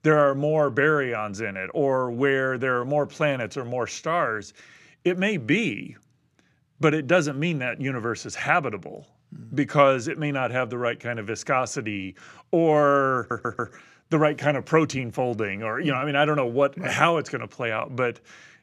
there are more baryons in it, or where there are more planets or more stars," it may be. But it doesn't mean that universe is habitable, mm-hmm. because it may not have the right kind of viscosity, or the right kind of protein folding, or you know. I mean, I don't know what right. how it's going to play out, but